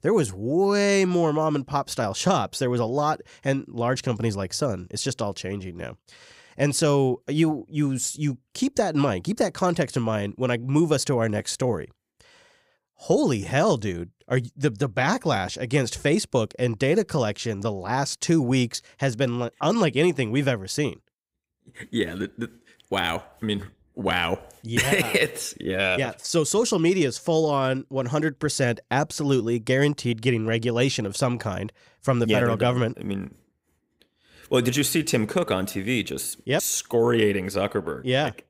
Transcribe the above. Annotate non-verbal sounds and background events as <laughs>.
there was way more mom and pop style shops. There was a lot, and large companies like Sun, it's just all changing now. And so you you you keep that in mind, keep that context in mind when I move us to our next story. holy hell, dude, are you, the the backlash against Facebook and data collection the last two weeks has been unlike anything we've ever seen yeah the, the, wow, I mean, wow, yeah. <laughs> yeah, yeah, so social media is full on, one hundred percent absolutely guaranteed getting regulation of some kind from the yeah, federal they're, they're, government. They're, I mean. Well, did you see Tim Cook on TV just yep. scoriating Zuckerberg? Yeah,